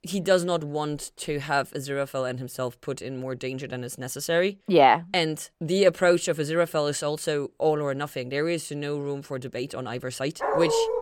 He does not want to have Aziraphale and himself put in more danger than is necessary. Yeah. And the approach of Aziraphale is also all or nothing. There is no room for debate on either side, which.